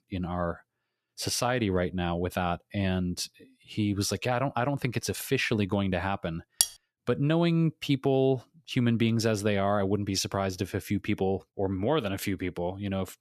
in our society right now with that. And he was like, yeah, I, don't, I don't think it's officially going to happen. But knowing people, human beings as they are, I wouldn't be surprised if a few people or more than a few people, you know, if